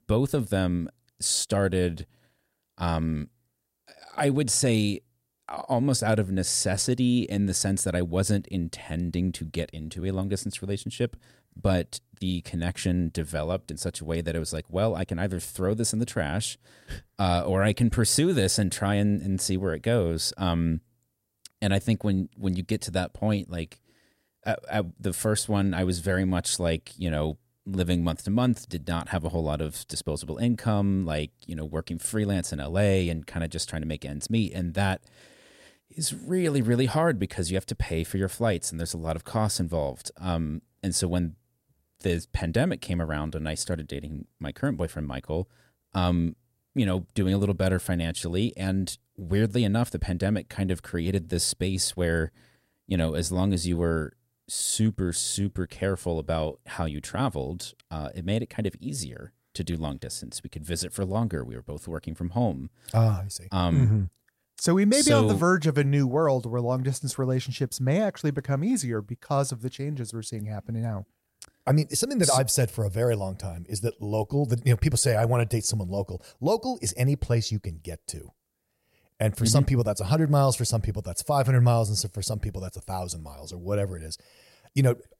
both of them started, um, I would say, almost out of necessity in the sense that I wasn't intending to get into a long-distance relationship but the connection developed in such a way that it was like well I can either throw this in the trash uh or I can pursue this and try and, and see where it goes um and I think when when you get to that point like I, I, the first one I was very much like you know living month to month did not have a whole lot of disposable income like you know working freelance in LA and kind of just trying to make ends meet and that is really, really hard because you have to pay for your flights and there's a lot of costs involved. Um, and so when the pandemic came around and I started dating my current boyfriend, Michael, um, you know, doing a little better financially. And weirdly enough, the pandemic kind of created this space where, you know, as long as you were super, super careful about how you traveled, uh, it made it kind of easier to do long distance. We could visit for longer. We were both working from home. Ah, oh, I see. Um, mm-hmm. So we may be so, on the verge of a new world where long-distance relationships may actually become easier because of the changes we're seeing happening now. I mean, something that I've said for a very long time is that local. That, you know, people say, "I want to date someone local." Local is any place you can get to, and for mm-hmm. some people, that's hundred miles. For some people, that's five hundred miles, and so for some people, that's a thousand miles or whatever it is. You know,